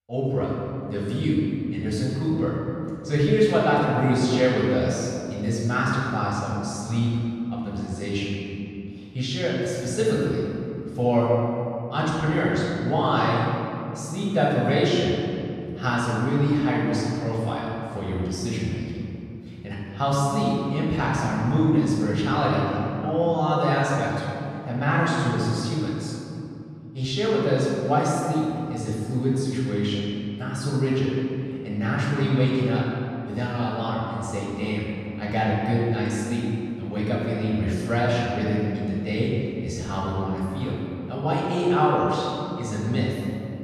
Oprah, The View, Anderson Cooper. So here's what Dr. Bruce shared with us in this masterclass of sleep optimization. He shared specifically for entrepreneurs why sleep deprivation has a really high risk profile for your decision making and how sleep impacts our mood and spirituality and all other aspects that matters to us as humans he shared with us why sleep is a fluid situation not so rigid and naturally waking up without an alarm and say damn i got a good night's sleep and wake up feeling refreshed and ready to meet the day is how we want to feel and why 8 hours is a myth